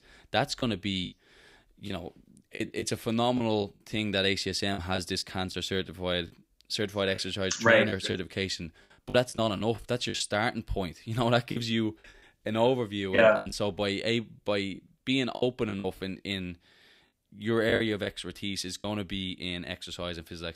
That's gonna be you know, it, it's a phenomenal thing that ACSM has this cancer certified certified exercise trainer right. certification but that's not enough that's your starting point you know that gives you an overview yeah. and so by a by being open enough in in your area of expertise is going to be in exercise and physical